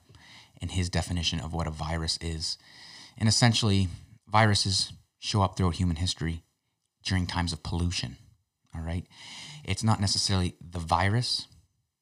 and his definition of what a virus is. And essentially, viruses show up throughout human history during times of pollution, all right? It's not necessarily the virus